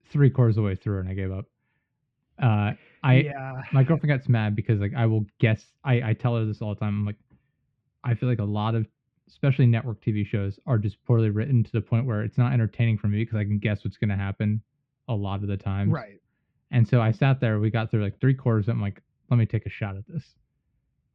three quarters of the way through and I gave up. Uh, i yeah. my girlfriend gets mad because like i will guess i i tell her this all the time i'm like i feel like a lot of especially network tv shows are just poorly written to the point where it's not entertaining for me because i can guess what's going to happen a lot of the time right and so i sat there we got through like three quarters of it, i'm like let me take a shot at this